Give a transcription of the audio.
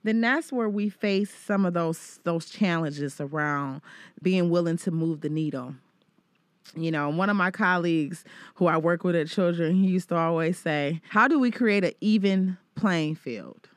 then that's where we face some of those, those challenges around being willing to move the needle. You know, one of my colleagues who I work with at Children, he used to always say, How do we create an even playing field